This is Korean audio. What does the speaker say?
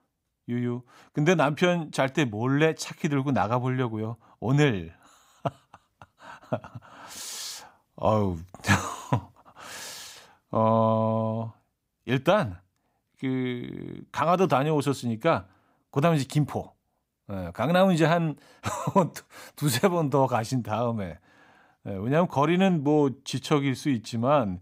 유유. 근데 남편 잘때 몰래 차키 들고 나가보려고요. 오늘. 아유. 어. 일단 그 강화도 다녀오셨으니까 그 다음에 김포 강남은 이제 한 두세 번더 가신 다음에 왜냐하면 거리는 뭐 지척일 수 있지만